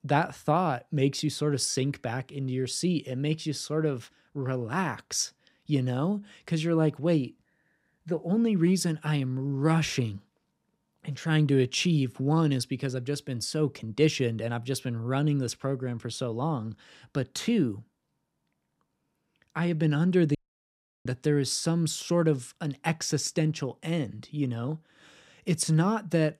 that thought makes you sort of sink back into your seat. It makes you sort of relax, you know, cuz you're like, "Wait, the only reason I am rushing" and trying to achieve one is because i've just been so conditioned and i've just been running this program for so long but two i have been under the that there is some sort of an existential end you know it's not that